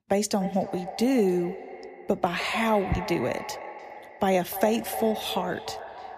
based on what we do, but by how we do it, by a faithful heart,